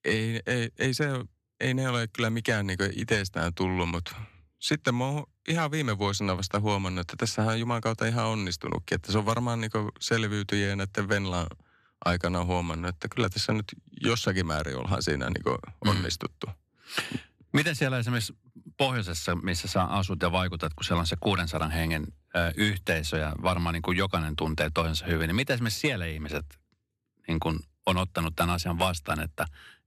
ei, se, ei, ne ole kyllä mikään niin itsestään tullut, mutta sitten mä oon ihan viime vuosina vasta huomannut, että tässä on Jumalan kautta ihan onnistunutkin. Että se on varmaan niin kuin, selviytyjä ja näiden Venlaan aikana huomannut, että kyllä tässä nyt jossakin määrin ollaan siinä niin kuin, onnistuttu. Miten siellä esimerkiksi Pohjoisessa, missä sä asut ja vaikutat, kun siellä on se 600 hengen yhteisö ja varmaan niin kuin jokainen tuntee toisensa hyvin, niin mitä esimerkiksi siellä ihmiset niin kuin on ottanut tämän asian vastaan, että,